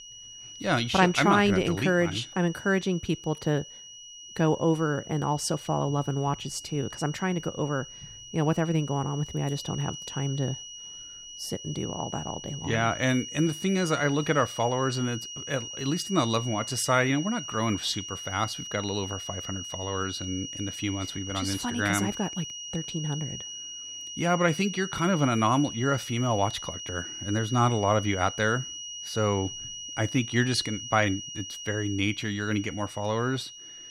Yeah, you should. but I'm, I'm trying not to encourage. Mine. I'm encouraging people to go over and also follow love and watches too because I'm trying to go over you know with everything going on with me I just don't have the time to sit and do all that all day long yeah and and the thing is I look at our followers and it's at, at least in the love and watches side you know we're not growing super fast we've got a little over 500 followers and in the few months we've been Which on Instagram funny I've got like 1300 yeah but I think you're kind of an anomaly. you're a female watch collector and there's not a lot of you out there so I think you're just gonna by its very nature you're gonna get more followers.